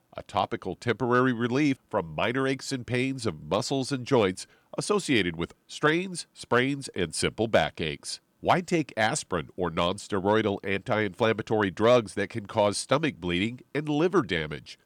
A topical temporary relief from minor aches and pains of muscles and joints associated with strains, sprains, and simple backaches. Why take aspirin or non-steroidal anti-inflammatory drugs that can cause stomach bleeding and liver damage?